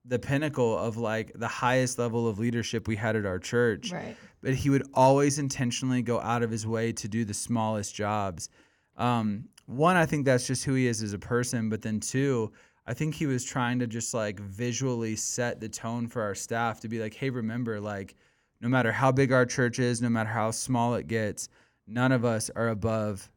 The pinnacle of like the highest level of leadership we had at our church, right. but he would always intentionally go out of his way to do the smallest jobs. Um, one, I think that's just who he is as a person. But then two, I think he was trying to just like visually set the tone for our staff to be like, hey, remember, like, no matter how big our church is, no matter how small it gets, none of us are above